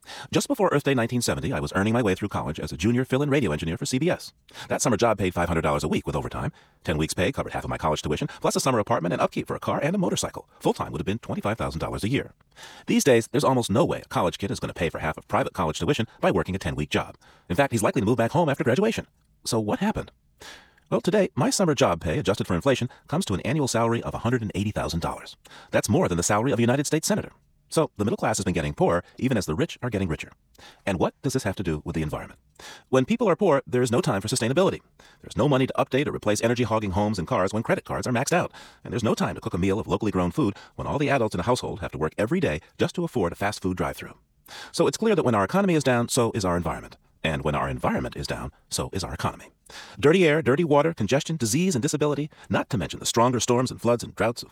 Just before Earth Day 1970, I was earning my way through college as a junior fill-in radio engineer for CBS. That summer job paid $500 a week with overtime. Ten weeks pay covered half of my college tuition, plus a summer apartment and upkeep for a car and a motorcycle. Full-time would have been $25,000 a year. These days, there's almost no way a college kid is going to pay for half of private college tuition by working a ten-week job. In fact, he's likely to move back home after graduation. So, what happened? Well, today, my summer job pay, adjusted for inflation, comes to an annual salary of $180,000. That's more than the salary of a United States senator. So, the middle class has been getting poorer even as the rich are getting richer. And what does this have to do with the environment? When people are poor, there is no time for sustainability. There's no money to update or replace energy-hogging homes and cars when credit cards are maxed out, and there's no time to cook a meal of locally grown food when all the adults in a household have to work every day just to afford a fast-food drive-through. So it's clear that when our economy is down, so is our environment, and when our environment is down, so is our economy. Dirty air, dirty water, congestion, disease, and disability, not to mention the stronger storms and floods and droughts of